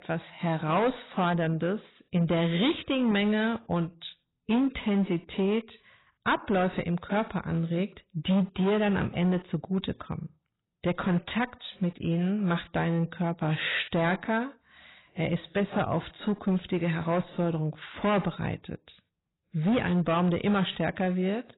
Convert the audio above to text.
herausforderndes in der richtigen Menge und Intensität Abläufe im Körper anregt, die dir dann am Ende zugute kommen. Der Kontakt mit ihnen macht deinen Körper stärker, er ist besser auf zukünftige Herausforderungen vorbereitet, wie ein Baum, der immer stärker wird,